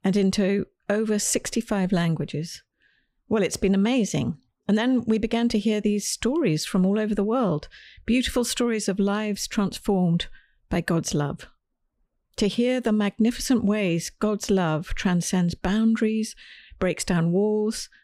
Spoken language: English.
and into over 65 languages. Well, it's been amazing. And then we began to hear these stories from all over the world beautiful stories of lives transformed by God's love. To hear the magnificent ways God's love transcends boundaries, breaks down walls,